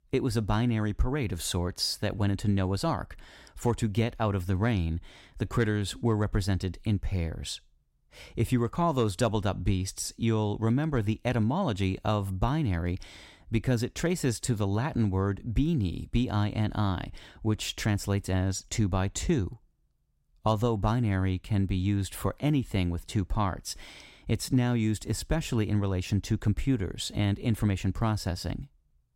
It was a binary parade of sorts that went into Noah's Ark, for to get out of the rain, the critters were represented in pairs. If you recall those doubled up beasts, you'll remember the etymology of binary because it traces to the Latin word bini, B-I-N-I, which translates as two by two. Although binary can be used for anything with two parts, it's now used especially in relation to computers and information processing.